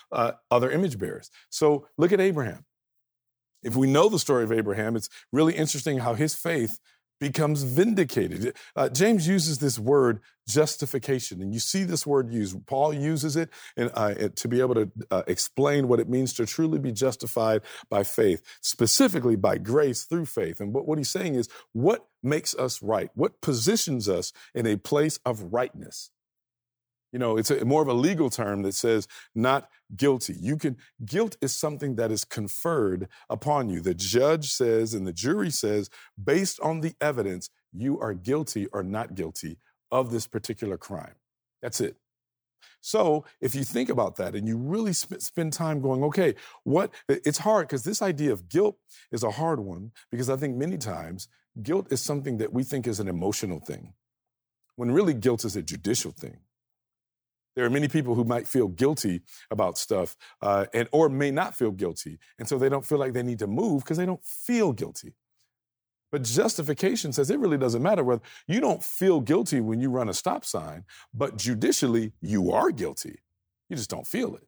uh, other image bearers. So look at Abraham. If we know the story of Abraham, it's really interesting how his faith becomes vindicated uh, james uses this word justification and you see this word used paul uses it and, uh, to be able to uh, explain what it means to truly be justified by faith specifically by grace through faith and what, what he's saying is what makes us right what positions us in a place of rightness you know it's a, more of a legal term that says not guilty you can guilt is something that is conferred upon you the judge says and the jury says based on the evidence you are guilty or not guilty of this particular crime that's it so if you think about that and you really spend, spend time going okay what it's hard cuz this idea of guilt is a hard one because i think many times guilt is something that we think is an emotional thing when really guilt is a judicial thing there are many people who might feel guilty about stuff uh, and or may not feel guilty and so they don't feel like they need to move because they don't feel guilty but justification says it really doesn't matter whether you don't feel guilty when you run a stop sign but judicially you are guilty you just don't feel it